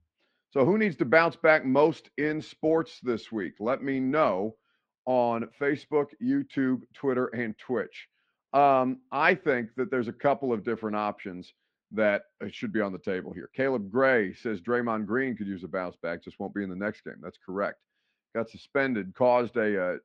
So, who needs to bounce back most in sports this week? Let me know on Facebook, YouTube, Twitter, and Twitch. Um, I think that there's a couple of different options that should be on the table here. Caleb Gray says Draymond Green could use a bounce back, just won't be in the next game. That's correct. Got suspended, caused a uh,